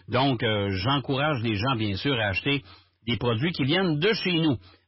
Donc, euh, j'encourage les gens, bien sûr, à acheter des produits qui viennent de chez nous.